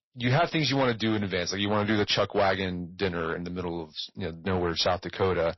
you have things you want to do in advance. Like you want to do the Chuck Wagon dinner in the middle of, you know, nowhere South Dakota.